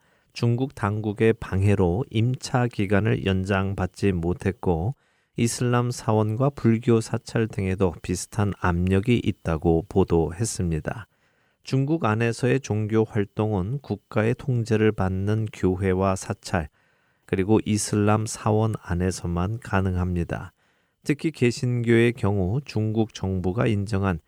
중국 당국의 방해로 임차 기간을 연장받지 못했고 이슬람 사원과 불교 사찰 등에도 비슷한 압력이 있다고 보도했습니다. 중국 안에서의 종교 활동은 국가의 통제를 받는 교회와 사찰 그리고 이슬람 사원 안에서만 가능합니다. 특히 개신교의 경우 중국 정부가 인정한